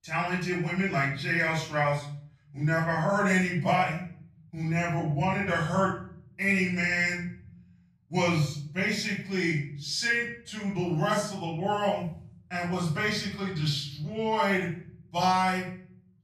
talented women like J.L. Strauss, who never hurt anybody, who never wanted to hurt any man was basically sent to the rest of the world and was basically destroyed by